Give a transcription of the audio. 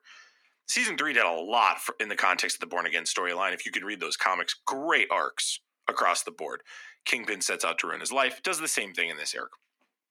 Season three did a lot for, in the context of the Born Again storyline. If you could read those comics, great arcs across the board. Kingpin sets out to ruin his life, does the same thing in this arc.